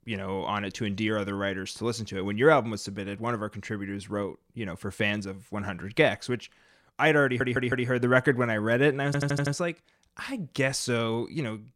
you know, on it to endear other writers to listen to it. When your album was submitted, one of our contributors wrote, you know, for fans of One Hundred Gex, which I'd already heard the record when I read it, and I was like, I guess so. You know,